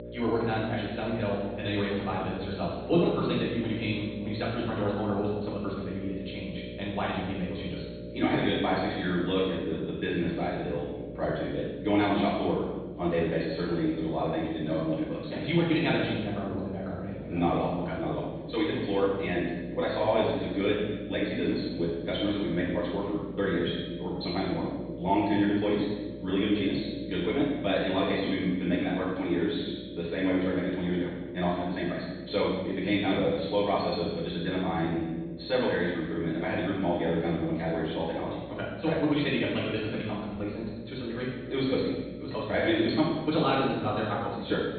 you were working on actually selling hill and then you were able to buy the business yourself. What was one of the first things that you when you came when you stepped through the front door as owner, what was some of the first things that you needed to change and why did you need to make those changes? You know, I had a good 5-6 year look at the the business side of hill prior to, but going out on the shop floor on a daily basis. Certainly, there's a lot of things you didn't know from looking at books. Yeah, cuz you weren't you didn't have that machining background or welding background or anything like that. Not at all. Okay. Not at all. So we hit the floor and what I saw is is a good legacy business with customers that we've been making parts for for 30 years or sometimes more. Long-tenured employees, really good machinists, good equipment, but in a lot of cases we've been making that part for 20 years. The same way we started making it 20 years ago and often at the same price. So it became kind of a, a slow process of, of just identifying several areas for improvement. And if I had to group them all together kind of under one category, it was just all technology. Okay. So right? w- would you say that you got like the business had become complacent to a certain degree? It was coasting. It was coasting. Right. I mean, it was, it was comfortable. Which a lot of businesses out there are coasting. Sure.